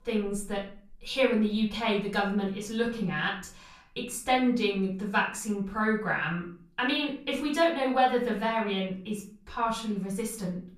things that here in the UK the government is looking at. Extending the vaccine programme. I mean, if we don't know whether the variant is partially resistant